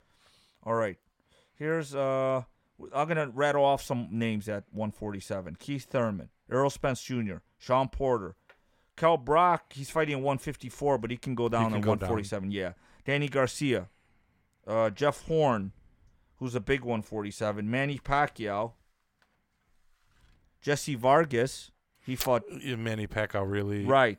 All right, here's uh I'm gonna rattle off some names at 147. Keith Thurman, Errol Spence Jr., Sean Porter, Cal Brock. He's fighting at 154, but he can go down can at go 147. Down. Yeah, Danny Garcia, uh, Jeff Horn, who's a big 147. Manny Pacquiao, Jesse Vargas. He fought if Manny Pacquiao really